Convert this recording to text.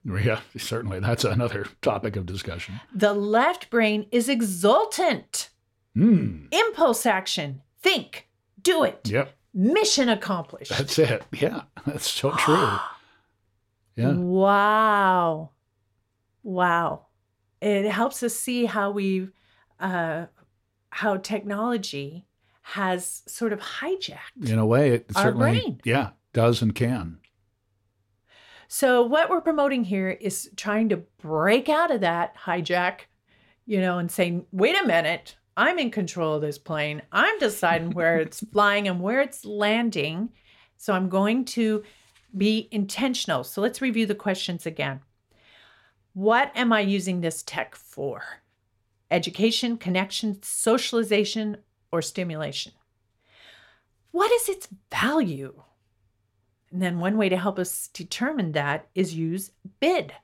Yeah, certainly. That's another topic of discussion. The left brain is exultant. Mm. Impulse action, think, do it. Yep. Mission accomplished. That's it. Yeah, that's so true. Yeah. Wow. Wow. It helps us see how we uh how technology has sort of hijacked in a way it our certainly. Brain. Yeah, does and can. So what we're promoting here is trying to break out of that hijack, you know, and saying, wait a minute, I'm in control of this plane. I'm deciding where it's flying and where it's landing. So I'm going to be intentional. So let's review the questions again. What am I using this tech for? Education, connection, socialization, or stimulation? What is its value? And then one way to help us determine that is use bid